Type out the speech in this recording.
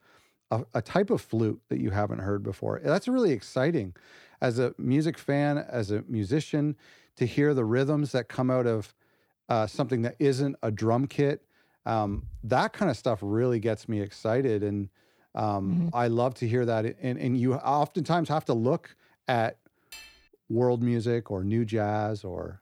a, a type of flute that you haven't heard before, that's really exciting as a music fan, as a musician, to hear the rhythms that come out of uh, something that isn't a drum kit. Um, that kind of stuff really gets me excited. And um, mm-hmm. I love to hear that. And, and you oftentimes have to look at World music or new jazz or